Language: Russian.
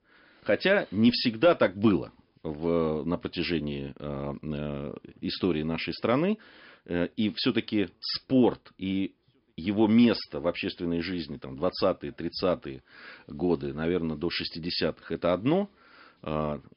Хотя не всегда так было. В, на протяжении э, э, истории нашей страны. Э, и все-таки спорт и его место в общественной жизни, там, 20-е, 30-е годы, наверное, до 60-х это одно, э,